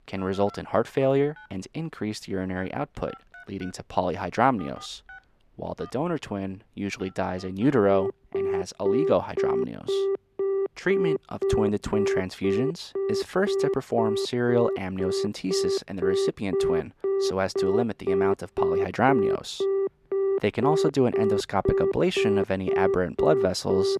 can result in heart failure and increased urinary output leading to polyhydramnios, while the donor twin usually dies in utero and has oligohydramnios. Treatment of twin to twin transfusions is first to perform serial amniocentesis in the recipient twin so as to limit the amount of polyhydramnios. They can also do an endoscopic ablation of any aberrant blood vessels